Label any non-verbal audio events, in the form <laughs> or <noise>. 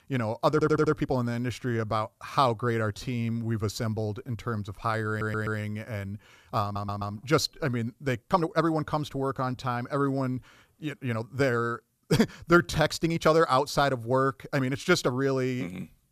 you know other people in the industry about how great our team we've assembled in terms of hiring and um, just i mean they come to everyone comes to work on time everyone you, you know they're <laughs> they're texting each other outside of work i mean it's just a really